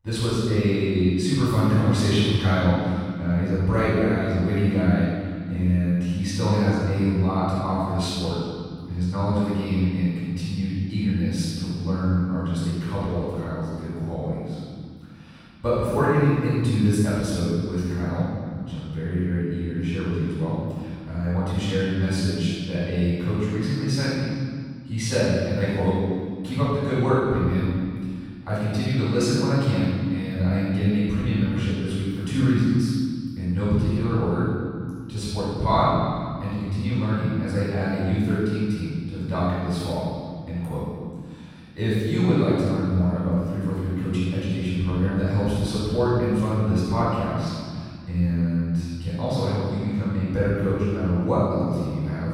This was a super fun conversation with Kyle. Uh, he's a bright guy. He's a witty guy, and he still has a lot to offer the sport. His knowledge of the game and continued eagerness to learn are just a couple of Kyle's good qualities. But before getting into this episode with Kyle, which I'm very, very eager to share with you as well, uh, I want to share a message that a coach recently sent me. He said, and I quote, Keep up the good work, big man i've continued to listen when i can and i am getting a premium membership this week for two reasons in no particular order to support the pod and to continue learning as i add a u13 team to the docket this fall end quote if you would like to learn more about the 343 coaching education program that helps to support and fund this podcast and can also help you become a better coach no matter what level team you